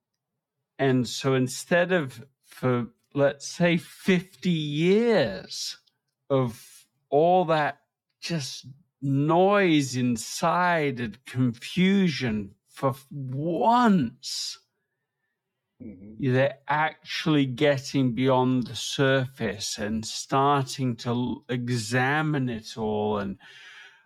And so instead of for let's say 50 years, of all that just noise inside and confusion, for once mm-hmm. they're actually getting beyond the surface and starting to examine it all. And